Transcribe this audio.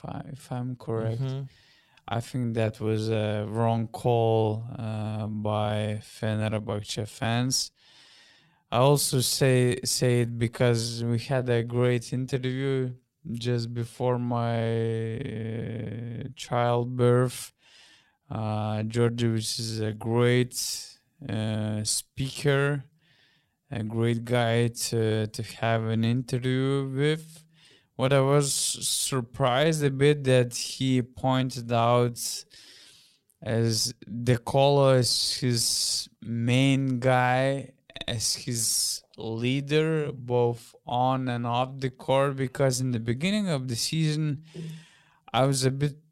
I if I'm correct. Mm-hmm. I think that was a wrong call uh, by Fenerbahce fans. I also say say it because we had a great interview just before my uh, childbirth. Uh, George, which is a great uh, speaker, a great guy to, to have an interview with. What I was surprised a bit that he pointed out as the Colo as his main guy, as his leader, both on and off the court, because in the beginning of the season, I was a bit